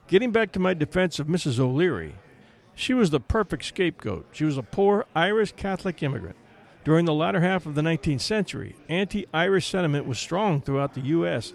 Getting back to my defense of Mrs. O'Leary, she was the perfect scapegoat. She was a poor Irish Catholic immigrant. During the latter half of the nineteenth century, anti Irish sentiment was strong throughout the U.S.